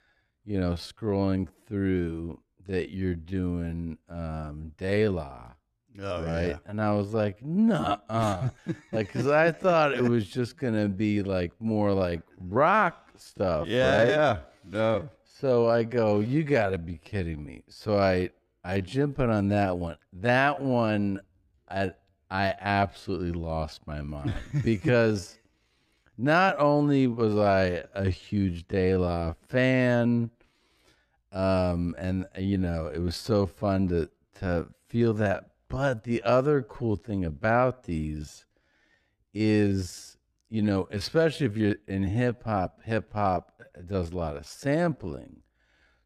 you know scrolling through that you're doing um dayla Oh, right, yeah. and I was like, "No, because like, I thought it was just gonna be like more like rock stuff." Yeah, right? yeah, no. So I go, "You got to be kidding me!" So I I jump in on that one. That one I I absolutely lost my mind because not only was I a huge De La fan, um, and you know it was so fun to to feel that, but the other cool thing about these is you know especially if you're in hip hop, hip hop does a lot of sampling,